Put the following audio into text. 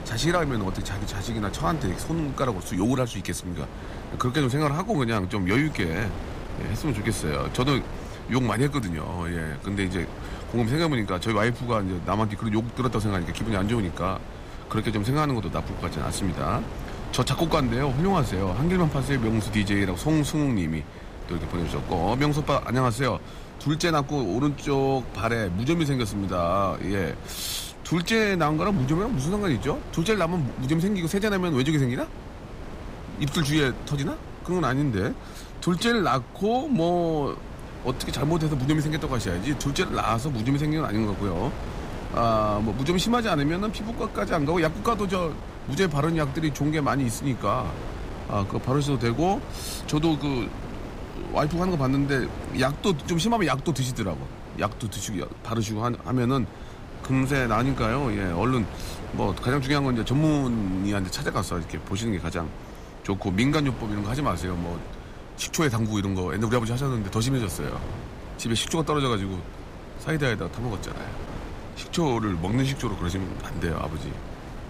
자식이라면 어떻게 자기 자식이나 처한테 손가락으로 욕을 할수 있겠습니까? 그렇게 좀 생각을 하고 그냥 좀 여유 있게. 예, 했으면 좋겠어요. 저도 욕 많이 했거든요. 예. 근데 이제 공감 생각해보니까 저희 와이프가 이제 남한테 그런 욕 들었다고 생각하니까 기분이 안 좋으니까 그렇게 좀 생각하는 것도 나쁠 것 같지는 않습니다. 저 작곡가인데요. 훌륭하세요. 한길만파스의 명수 DJ라고 송승욱 님이 또 이렇게 보내주셨고 어, 명수 오빠 안녕하세요. 둘째 낳고 오른쪽 발에 무좀이 생겼습니다. 예. 둘째 낳은 거랑 무좀이랑 무슨 상관이죠? 둘째 낳으면 무좀이 생기고 세째 낳으면 외적이 생기나? 입술 주위에 터지나? 그건 아닌데 둘째를 낳고 뭐 어떻게 잘못해서 무좀이 생겼다고 하셔야지 둘째를 낳아서 무좀이 생기는 건 아닌 것 같고요. 아뭐 무좀이 심하지 않으면은 피부과까지 안 가고 약국 가도 저 무좀에 바르는 약들이 종게 많이 있으니까 아그 바르셔도 되고 저도 그 와이프 가는 거 봤는데 약도 좀 심하면 약도 드시더라고 약도 드시기 바르시고 하면은 금세 나니까요. 으예 얼른 뭐 가장 중요한 건 이제 전문의한테 찾아가서 이렇게 보시는 게 가장. 좋고, 민간요법 이런 거 하지 마세요. 뭐, 식초에 담그고 이런 거. 옛날 우리 아버지 하셨는데 더 심해졌어요. 집에 식초가 떨어져가지고 사이다에다가 타먹었잖아요. 식초를 먹는 식초로 그러시면 안 돼요, 아버지.